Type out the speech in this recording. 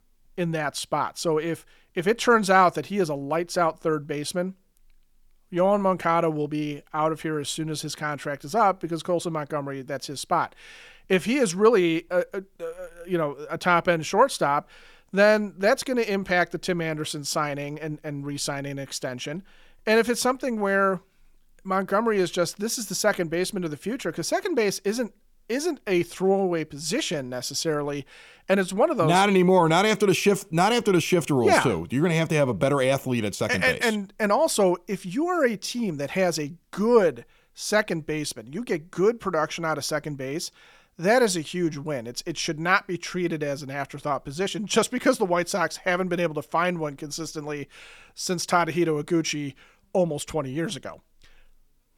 in that spot. So if, if it turns out that he is a lights out third baseman, Yohan Moncada will be out of here as soon as his contract is up because Colson Montgomery, that's his spot. If he is really, a, a, a, you know, a top end shortstop, then that's going to impact the Tim Anderson signing and, and re-signing extension. And if it's something where Montgomery is just, this is the second baseman of the future because second base isn't. Isn't a throwaway position necessarily. And it's one of those Not anymore. Not after the shift not after the shift rule yeah. too. You're gonna to have to have a better athlete at second and, base. And and also if you are a team that has a good second baseman, you get good production out of second base, that is a huge win. It's it should not be treated as an afterthought position just because the White Sox haven't been able to find one consistently since Tadahito Aguchi almost twenty years ago.